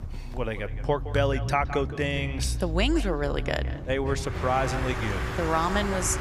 what they got pork belly taco things. The wings were really good. They wings. were surprisingly good. The ramen was